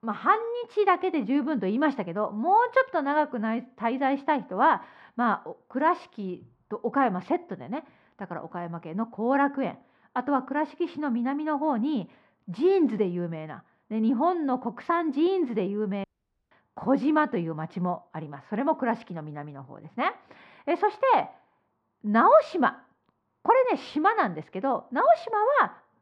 まあ半日だけで十分と言いましたけどもうちょっと長くない滞在したい人はまあ倉敷と岡山セットでねだから岡山県の後楽園あとは倉敷市の南の方にジーンズで有名なで日本の国産ジーンズで有名小島という町もありますそれも倉敷の南の方ですねえそして直島これね島なんですけど直島は